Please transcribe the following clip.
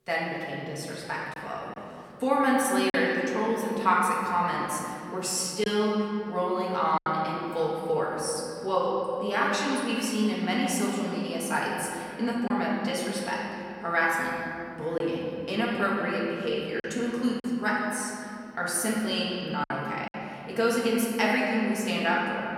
then became disrespectful. Four months later, the trolls and toxic comments were still rolling on in full force. Quote, the actions we've seen in many social media sites in the form of disrespect, harassment, bullying, inappropriate behavior, to include threats, are simply not okay. It goes against everything we stand up for.